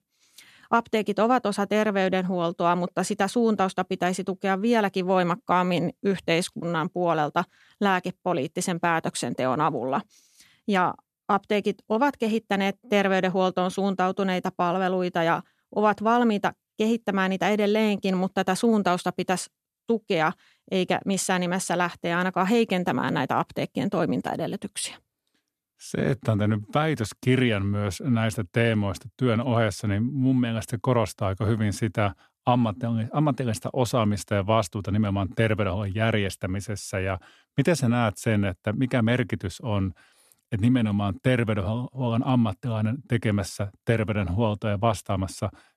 Apteekit ovat osa terveydenhuoltoa, mutta sitä suuntausta pitäisi tukea vieläkin voimakkaammin yhteiskunnan puolelta lääkepoliittisen päätöksenteon avulla. Ja apteekit ovat kehittäneet terveydenhuoltoon suuntautuneita palveluita ja ovat valmiita kehittämään niitä edelleenkin, mutta tätä suuntausta pitäisi tukea, eikä missään nimessä lähteä ainakaan heikentämään näitä apteekkien toimintaedellytyksiä. Se, että on tehnyt väitöskirjan myös näistä teemoista työn ohessa, niin mun mielestä se korostaa aika hyvin sitä ammatillista osaamista ja vastuuta nimenomaan terveydenhuollon järjestämisessä. Ja miten sä näet sen, että mikä merkitys on, että nimenomaan terveydenhuollon ammattilainen tekemässä terveydenhuoltoa ja vastaamassa